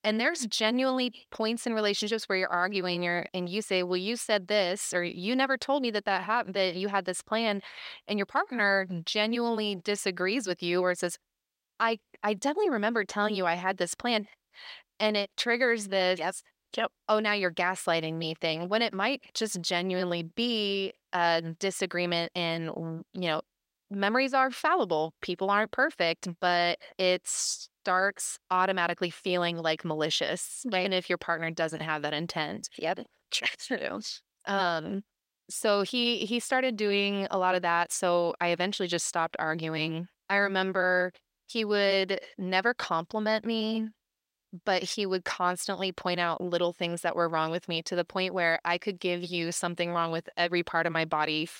and there's genuinely points in relationships where you're arguing, you're, and you say, "Well, you said this," or "You never told me that that happened. That you had this plan," and your partner genuinely disagrees with you, or says, "I, I definitely remember telling you I had this plan," and it triggers this, yes, yep. oh, now you're gaslighting me thing, when it might just genuinely be a disagreement in, you know. Memories are fallible. People aren't perfect, but it starts automatically feeling like malicious, right. even if your partner doesn't have that intent. Yep. um, so he he started doing a lot of that. So I eventually just stopped arguing. I remember he would never compliment me but he would constantly point out little things that were wrong with me to the point where i could give you something wrong with every part of my body